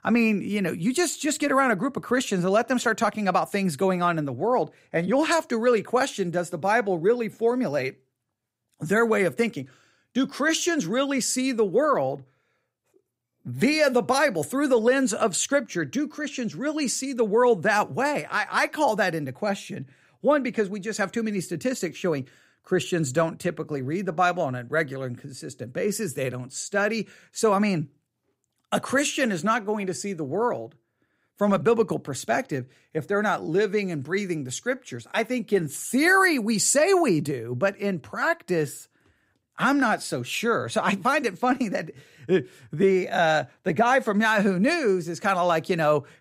I mean, you know, you just, just get around a group of Christians and let them start talking about things going on in the world, and you'll have to really question does the Bible really formulate their way of thinking? Do Christians really see the world via the Bible, through the lens of Scripture? Do Christians really see the world that way? I, I call that into question. One, because we just have too many statistics showing Christians don't typically read the Bible on a regular and consistent basis. They don't study. So, I mean, a Christian is not going to see the world from a biblical perspective if they're not living and breathing the Scriptures. I think in theory we say we do, but in practice, I'm not so sure. So I find it funny that the, uh, the guy from Yahoo News is kind of like you know,